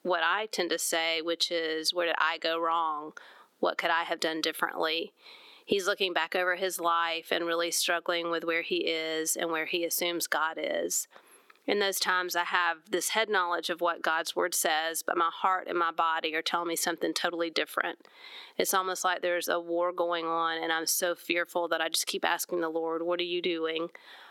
what i tend to say which is where did i go wrong what could i have done differently He's looking back over his life and really struggling with where he is and where he assumes God is. In those times, I have this head knowledge of what God's word says, but my heart and my body are telling me something totally different. It's almost like there's a war going on, and I'm so fearful that I just keep asking the Lord, What are you doing?